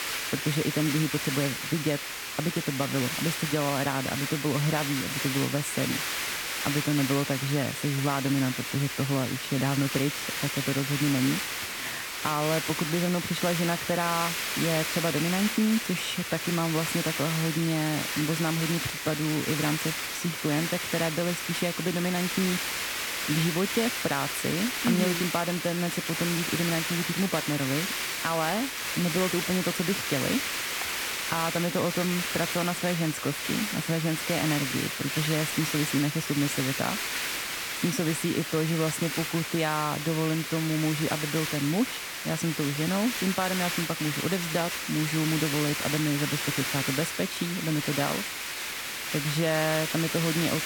protože i ten druhý potřebuje vidět, aby tě to bavilo, aby jsi to dělala ráda, aby to bylo hravý, aby to bylo veselý, aby to nebylo tak, že jsi zlá domina, protože tohle už je dávno pryč a tak to rozhodně není. Ale pokud by za mnou přišla žena, která je třeba dominantní, což taky mám vlastně takhle hodně, nebo znám hodně případů i v rámci svých klientek, které byly spíše dominantní v životě, v práci a měly tím pádem tendence potom být i dominantní vůči tomu partnerovi, ale Nebylo to úplně to, co by chtěli. A tam je to o tom pracovat na své ženskosti, na své ženské energii, protože s tím souvisí naše submisivita. S tím souvisí i to, že vlastně pokud já dovolím tomu muži, aby byl ten muž, já jsem tou ženou, tím pádem já jsem pak můžu odevzdat, můžu mu dovolit, aby mi zabezpečil třeba to bezpečí, aby mi to dal. Takže tam je to hodně o